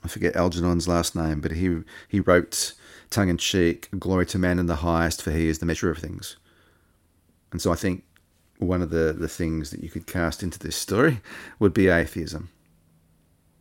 forget Algernon's last name—but he he wrote tongue in cheek, "Glory to man in the highest, for he is the measure of things." And so, I think one of the the things that you could cast into this story would be atheism. Um,